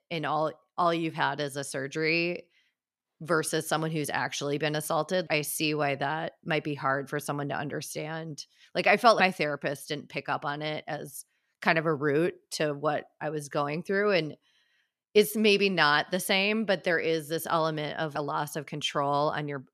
in all all you've had is a surgery versus someone who's actually been assaulted, I see why that might be hard for someone to understand. Like I felt like my therapist didn't pick up on it as kind of a route to what I was going through. And it's maybe not the same but there is this element of a loss of control on your